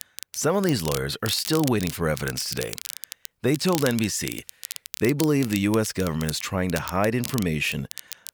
Some of these lawyers are still waiting for evidence today. They told NBC they believe the U.S. government is trying to hide information